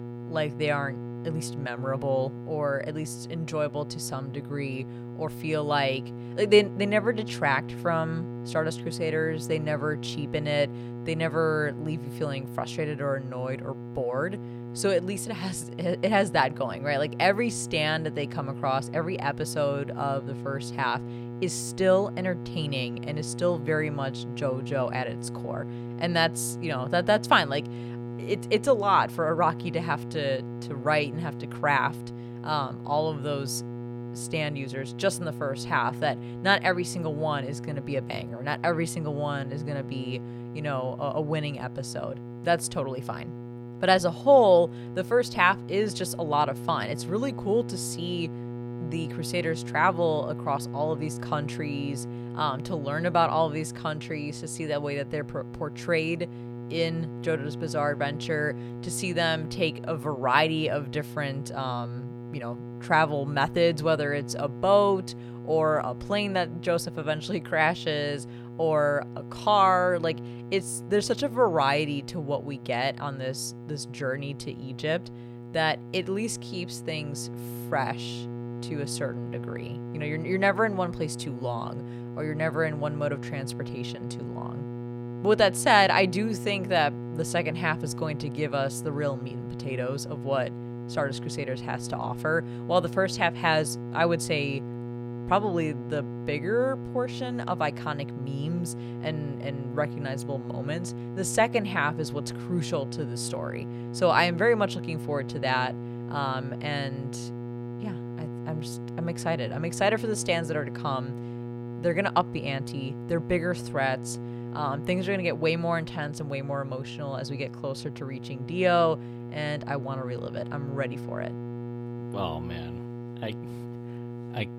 like they aren't. At least memorable, or at least enjoyable to some degree, or feel like, like they they never detract from Stardust Crusaders. They never cheapen it. They never leave you feeling frustrated or annoyed or bored. So at least it has it has that going right. Like every stand that they come across, every episode of the first half is still entertaining and is still very much JoJo at its core. And that's you know that that's fine. Like. It's a lot for a to have to, to write and have to craft um, all of those stand users just in the first half. That not every single one is going to be a banger. Not every single one is going to be you know, a winning episode. That's totally fine. But as a whole, the first half is just a lot of fun. It's really cool to see the Crusaders travel across all of these countries, um, to learn about all of these countries, to see the way that they're pro- portrayed. In Jodo's bizarre adventure, to see them take a variety of different, um, you know, travel methods, whether it's a boat or a plane that Joseph eventually crashes or a car, like it's there's such a variety to what we get on this this journey to Egypt that it at least keeps things fresh to a certain degree. You know, you're, you're never in one place too long, or you're never in one mode of transportation too long but with that said i do think that the second half is going to give us the real meat and potatoes of what Stardust crusaders has to offer while the first half has i would say probably the bigger portion of iconic memes and, and recognizable moments the second half is what's crucial to the story so i am very much looking forward to that um, and yeah I, i'm just i'm excited i'm excited for the stands that are to come they're gonna up the ante they're bigger threats um, things are going to get way more intense and way more emotional as we get closer to reaching Dio, and I want to relive it. I'm ready for it. Oh man, I I